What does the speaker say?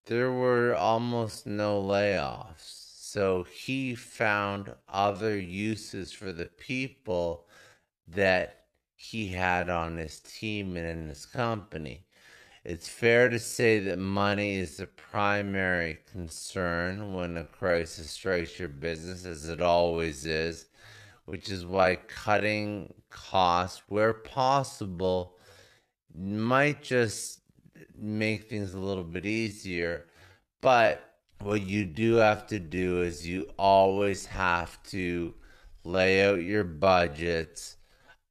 there were almost no layoffs. So he found other uses for the people that he had on his team and in his company. It's fair to say that money is the primary concern when a crisis strikes your business, as it always is, which is why cutting costs where possible might just make things a little bit easier. But what you do have to do is you always have to lay out your budgets,